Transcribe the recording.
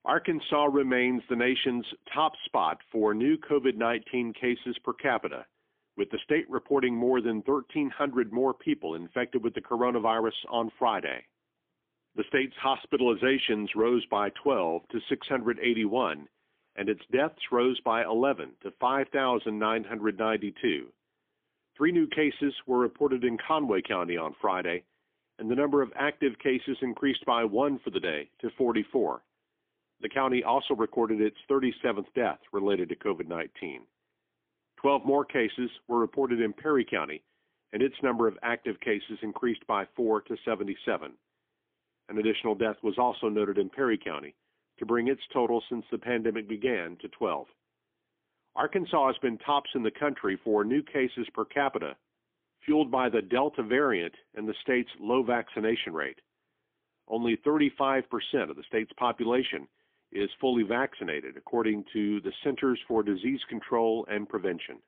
Arkansas remains the nation's top spot for new COVID-19 cases per capita, with the state reporting more than 1,300 more people infected with the coronavirus on Friday. The state's hospitalizations rose by 12 to 681, and its deaths rose by 11 to 5,992. Three new cases were reported in Conway County on Friday, and the number of active cases increased by one for the day to 44. The county also recorded its 37th death related to COVID 19. Twelve more cases were reported in Perry County, and its number of active cases increased by four to 77. An additional death was also noted in Perry County to bring its total since the pandemic began to 12. Arkansas has been tops in the country for new cases per capita fueled by the Delta variant and the state's low vaccination rate. Only 35% of the state's population is fully vaccinated according to the Centers for Disease Control and Prevention